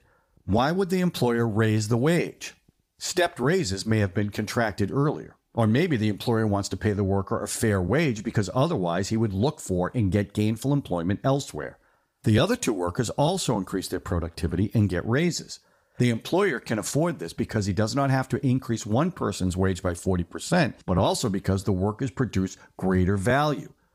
Why would the employer raise the wage? Stepped raises may have been contracted earlier, or maybe the employer wants to pay the worker a fair wage because otherwise he would look for and get gainful employment elsewhere. The other two workers also increase their productivity and get raises. The employer can afford this because he does not have to increase one person's wage by 40%, but also because the workers produce greater value.